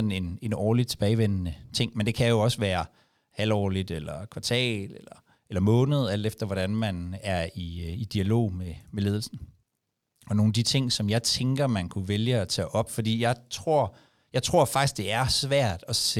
en, en årligt tilbagevendende ting. Men det kan jo også være halvårligt eller kvartal eller, eller måned, alt efter hvordan man er i, øh, i dialog med, med, ledelsen. Og nogle af de ting, som jeg tænker, man kunne vælge at tage op, fordi jeg tror, jeg tror faktisk, det er svært at